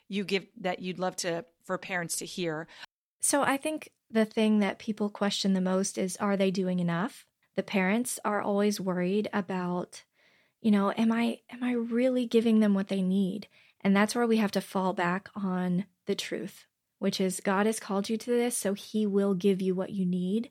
you give that you'd love to for parents to hear so i think the thing that people question the most is are they doing enough the parents are always worried about you know am i am i really giving them what they need and that's where we have to fall back on the truth which is god has called you to this so he will give you what you need